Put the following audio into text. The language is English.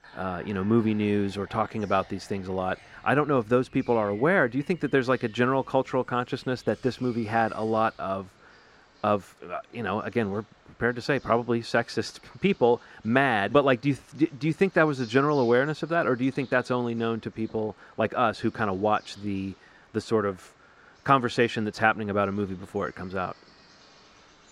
you know, movie news or talking about these things a lot, I don't know if those people are aware. Do you think that there's like a general cultural consciousness that this movie had a lot of of you know again we're prepared to say probably sexist people mad but like do you th- do you think that was a general awareness of that or do you think that's only known to people like us who kind of watch the the sort of conversation that's happening about a movie before it comes out